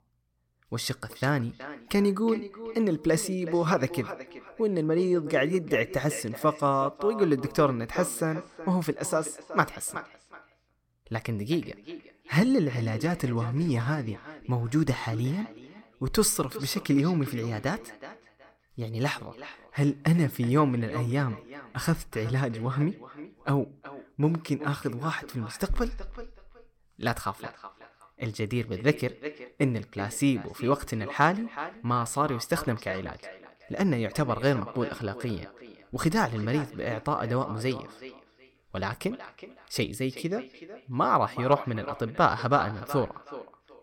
والشق الثاني كان يقول إن البلاسيبو هذا كذب وإن المريض قاعد يدعي التحسن فقط ويقول للدكتور إنه تحسن وهو في الأساس ما تحسن لكن دقيقة هل العلاجات الوهمية هذه موجودة حاليا وتصرف بشكل يومي في العيادات؟ يعني لحظة هل أنا في يوم من الأيام أخذت علاج وهمي؟ أو ممكن أخذ واحد في المستقبل؟ لا تخافون الجدير بالذكر أن البلاسيبو في وقتنا الحالي ما صار يستخدم كعلاج لأنه يعتبر غير مقبول أخلاقيا وخداع للمريض بإعطاء دواء مزيف ولكن شيء زي كذا ما راح يروح من الأطباء هباء منثورة